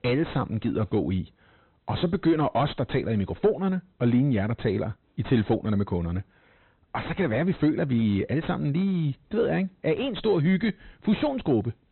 alle sammen gider at gå i. Og så begynder os, der taler i mikrofonerne, og lige jer, der taler i telefonerne med kunderne. Og så kan det være, at vi føler, at vi alle sammen lige, du er en stor hygge fusionsgruppe